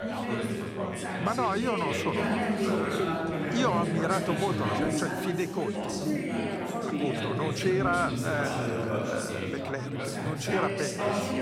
Ma no, io non sono. Eh, io ho ammirato molto, la, cioè in fin dei conti, appunto non c'era eh, Leclerc, non c'era Perez.